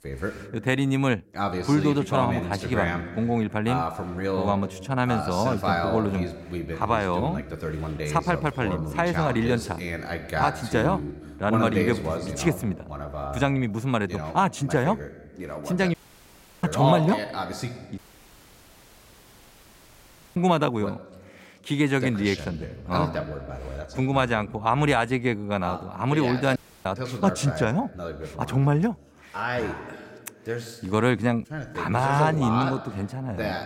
이 대리님을 불도저처럼 한번 가시기 바랍니다 0018님 그거 한번 추천하면서 일단 그걸로 좀 가봐요 4888님 사회생활 1년차 아 진짜요? 라는 말이 입에 붙어서 미치겠습니다 부장님이 무슨 말 해도 아 진짜요? 팀장님이 정말요? 이것만 궁금하다고요 기계적인 리액션들 어 궁금하지 않고, 아무리 아재 개그가 나와도, 아무리 올드한 나와도, 아, 진짜요? 아, 정말요? 아, 이거를 그냥 가만히 있는 것도 괜찮아요.